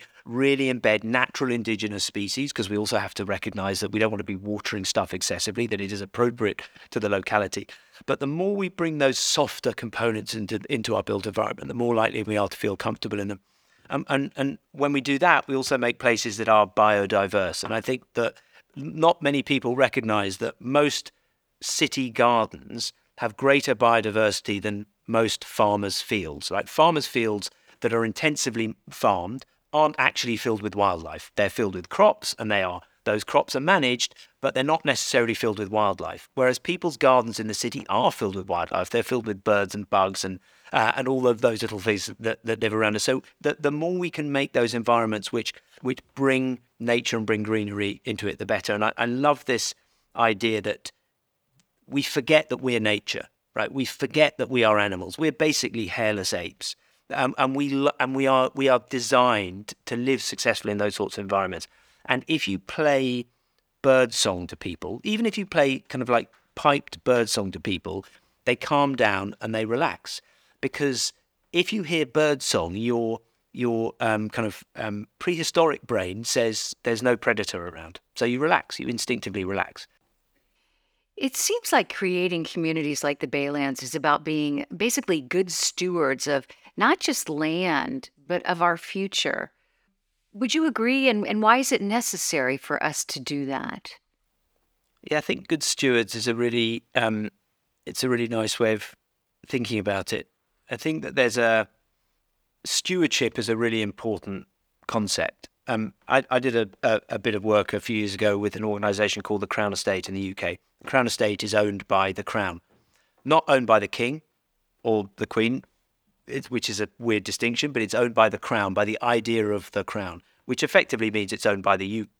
really embed natural indigenous species because we also have to recognize that we don 't want to be watering stuff excessively that it is appropriate to the locality but the more we bring those softer components into into our built environment, the more likely we are to feel comfortable in them um, and, and when we do that, we also make places that are biodiverse and I think that not many people recognise that most city gardens have greater biodiversity than most farmers' fields. Like right? farmers' fields that are intensively farmed aren't actually filled with wildlife; they're filled with crops, and they are those crops are managed, but they're not necessarily filled with wildlife. Whereas people's gardens in the city are filled with wildlife; they're filled with birds and bugs and uh, and all of those little things that that live around us. So the the more we can make those environments, which which bring Nature and bring greenery into it the better and I, I love this idea that we forget that we're nature, right we forget that we are animals we're basically hairless apes um, and we lo- and we are we are designed to live successfully in those sorts of environments and if you play bird song to people, even if you play kind of like piped bird song to people, they calm down and they relax because if you hear bird song you're your um, kind of um, prehistoric brain says there's no predator around so you relax you instinctively relax it seems like creating communities like the baylands is about being basically good stewards of not just land but of our future would you agree and, and why is it necessary for us to do that yeah i think good stewards is a really um, it's a really nice way of thinking about it i think that there's a Stewardship is a really important concept. Um, I, I did a, a, a bit of work a few years ago with an organisation called the Crown Estate in the UK. Crown Estate is owned by the Crown, not owned by the King or the Queen, it, which is a weird distinction. But it's owned by the Crown, by the idea of the Crown, which effectively means it's owned by the, U,